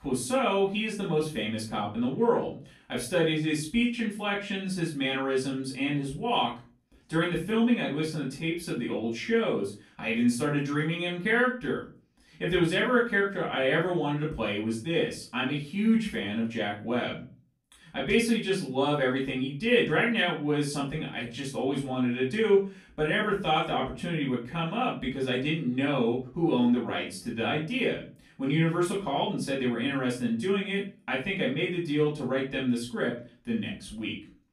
he is the most famous cop in the world. I've studied his speech inflections, his mannerisms, and his walk. During the filming, I'd listen to tapes of the old shows. I even started dreaming in character. If there was ever a character I ever wanted to play, it was this I'm a huge fan of Jack Webb. I basically just love everything he did. Dragnet was something I just always wanted to do, but I never thought the opportunity would come up because I didn't know who owned the rights to the idea. When Universal called and said they were interested in doing it, I think I made the deal to write them the script the next week.